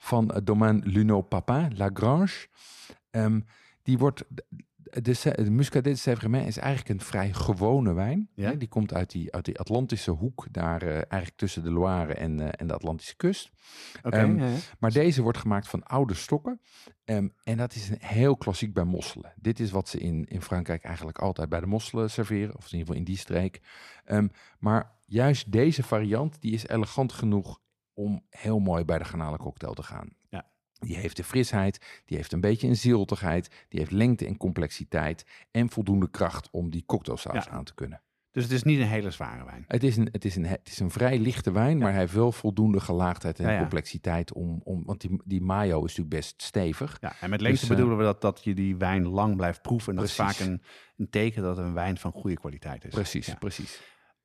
van Domaine Luno Papa Lagrange. Um, die wordt de Muscadet de is eigenlijk een vrij gewone wijn. Yeah. Die komt uit die, uit die Atlantische hoek, daar, uh, eigenlijk tussen de Loire en, uh, en de Atlantische kust. Okay, um, yeah. Maar so. deze wordt gemaakt van oude stokken um, en dat is een heel klassiek bij mosselen. Dit is wat ze in, in Frankrijk eigenlijk altijd bij de mosselen serveren, of in ieder geval in die streek. Um, maar juist deze variant, die is elegant genoeg om heel mooi bij de granale cocktail te gaan. Die heeft de frisheid, die heeft een beetje een zieltigheid, die heeft lengte en complexiteit en voldoende kracht om die cocktailsaus ja. aan te kunnen. Dus het is niet een hele zware wijn? Het is een, het is een, het is een vrij lichte wijn, ja. maar hij heeft wel voldoende gelaagdheid en ja, ja. complexiteit, om, om want die, die mayo is natuurlijk best stevig. Ja, en met lengte dus, bedoelen uh, we dat, dat je die wijn lang blijft proeven en dat is vaak een, een teken dat het een wijn van goede kwaliteit is. Precies. Ja. precies.